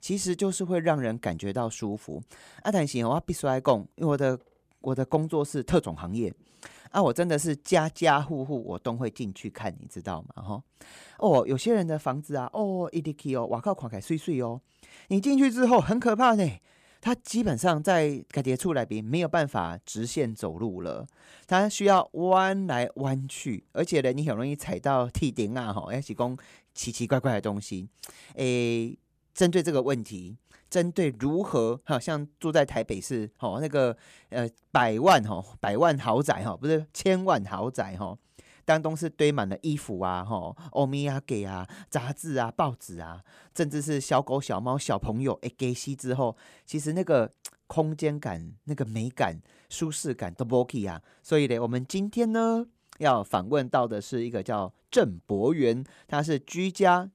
其实就是会让人感觉到舒服。阿谈行，我必须来讲，因为我的。我的工作是特种行业，啊，我真的是家家户户我都会进去看，你知道吗？哦，有些人的房子啊，哦，一地气哦，哇靠，垮垮碎碎哦，你进去之后很可怕呢，它基本上在改叠处来边没有办法直线走路了，它需要弯来弯去，而且呢，你很容易踩到梯顶啊，吼，要且供奇奇怪怪的东西，诶。针对这个问题，针对如何哈、啊，像住在台北市哈、哦、那个呃百万哈、哦、百万豪宅哈、哦，不是千万豪宅哈、哦，当东西堆满了衣服啊哈，欧米茄啊杂志啊报纸啊，甚至是小狗小猫小朋友，哎，给洗之后，其实那个空间感、那个美感、舒适感都不 OK 啊。所以呢，我们今天呢。要反问到的是一个叫郑博元，他是居家